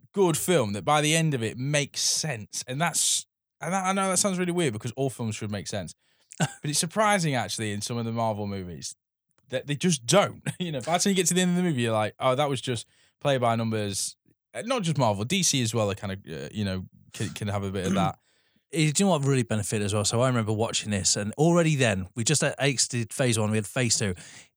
good film that by the end of it makes sense and that's and i know that sounds really weird because all films should make sense but it's surprising actually in some of the marvel movies that they just don't you know by the time you get to the end of the movie you're like oh that was just play by numbers not just marvel dc as well kind of uh, you know can, can have a bit of that Do you know what really benefited as well. So I remember watching this, and already then we just at Aix did phase one. We had phase two.